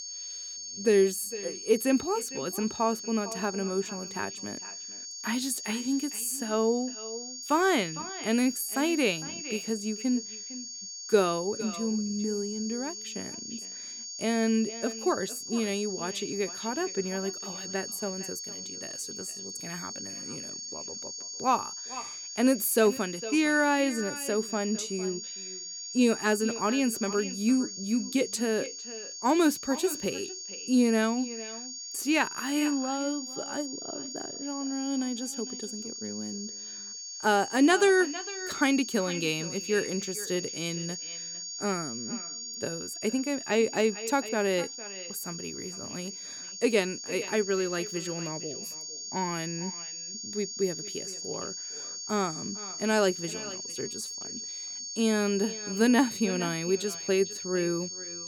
There's it's impossible. It's impossible not to have an emotional attachment. I just I think it's so fun and exciting because you can go into a million directions. And of course, you know, you watch it, you get caught up and you're like, oh, I bet so-and-so's gonna do this, or this is what's gonna happen, and you know, blah, blah, blah, blah, blah. And it's so fun to theorize and it's so fun to, you know, as an audience member, you you get to almost participate, you know? So yeah, I love, I love that genre and I just hope it doesn't get ruined. Uh, another kind of killing game, if you're interested in um those I think I, I I talked about it with somebody recently. Again, I, I really like visual novels. On we we have a PS4, um, and I like visual novels. They're just fun. And the nephew and I we just played through